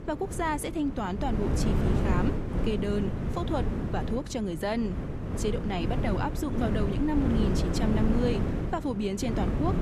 và quốc gia sẽ thanh toán toàn bộ chi phí khám, kê đơn, phẫu thuật và thuốc cho người dân. Chế độ này bắt đầu áp dụng vào đầu những năm 1950 và phổ biến trên toàn quốc